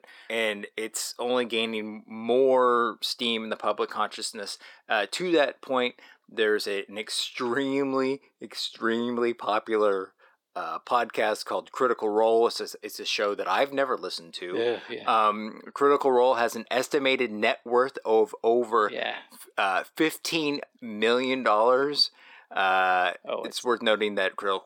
And it's only gaining more steam in the public consciousness. Uh, to that point, there's a, an extremely, extremely popular uh, podcast called Critical Role. It's a, it's a show that I've never listened to. Yeah, yeah. Um, Critical Role has an estimated net worth of over yeah. uh, $15 million. Uh, oh, it's, it's worth noting that